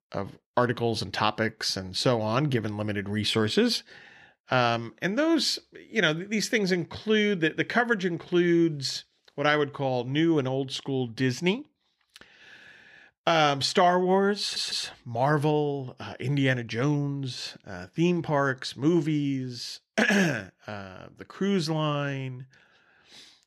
of articles and topics and so on, given limited resources. Um, and those, you know, these things include that the coverage includes. What I would call new and old school Disney, um, Star Wars, Marvel, uh, Indiana Jones, uh, theme parks, movies, uh, the cruise line,